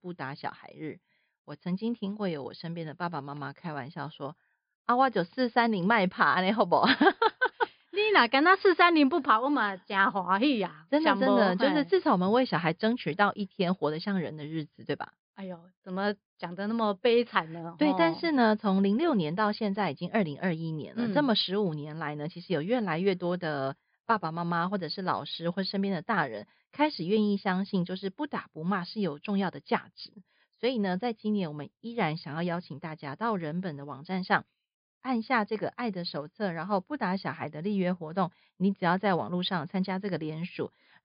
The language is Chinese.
打小孩日”。我曾经听过有我身边的爸爸妈妈开玩笑说：“阿哇九四三零卖爬你好不？你哪敢拿四三零不跑？我们家华裔呀，真的真的就是至少我们为小孩争取到一天活得像人的日子，对吧？”哎呦，怎么讲的那么悲惨呢？对，哦、但是呢，从零六年到现在已经二零二一年了，嗯、这么十五年来呢，其实有越来越多的。爸爸妈妈或者是老师或身边的大人开始愿意相信，就是不打不骂是有重要的价值。所以呢，在今年我们依然想要邀请大家到人本的网站上按下这个爱的手册，然后不打小孩的立约活动。你只要在网络上参加这个联署